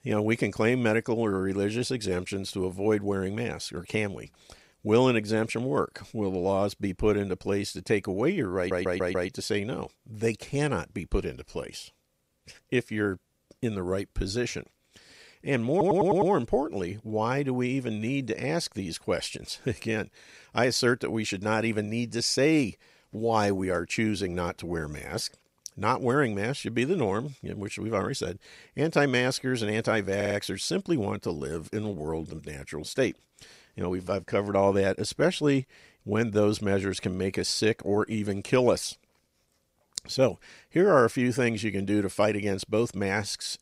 you know we can claim medical or religious exemptions to avoid wearing masks or can we Will an exemption work? Will the laws be put into place to take away your right to say no? They cannot be put into place if you're in the right position. And more importantly, why do we even need to ask these questions? Again, I assert that we should not even need to say why we are choosing not to wear masks. Not wearing masks should be the norm, which we've already said. Anti maskers and anti vaxxers simply want to live in a world of natural state. You know, we've, I've covered all that, especially. When those measures can make us sick or even kill us. So, here are a few things you can do to fight against both masks